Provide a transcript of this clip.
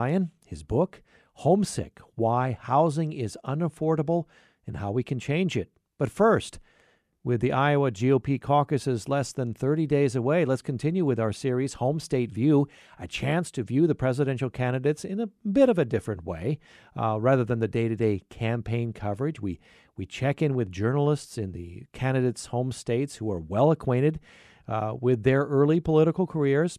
His book. Homesick, why housing is unaffordable, and how we can change it. But first, with the Iowa GOP caucuses less than 30 days away, let's continue with our series, Home State View, a chance to view the presidential candidates in a bit of a different way, uh, rather than the day to day campaign coverage. We, we check in with journalists in the candidates' home states who are well acquainted uh, with their early political careers